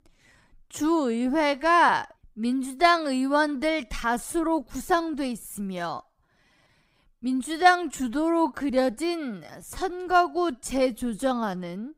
주의회가 민주당 의원들 다수로 구성돼 있으며 민주당 주도로 그려진 선거구 재조정안은